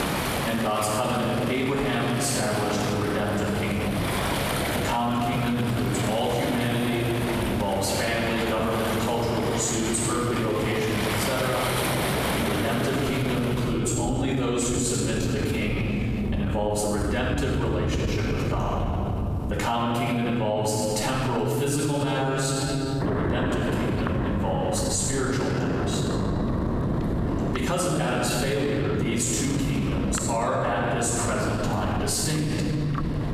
and God's covenant with Abraham established the redemptive kingdom. The common kingdom includes all humanity and involves family, government, cultural pursuits, earthly vocations, etc. The redemptive kingdom includes only those who submit to the king and involves a redemptive relationship with God. The common kingdom involves temporal physical matters. The redemptive kingdom involves spiritual matters. Because of Adam's failure, these two kingdoms are at this present time distinct.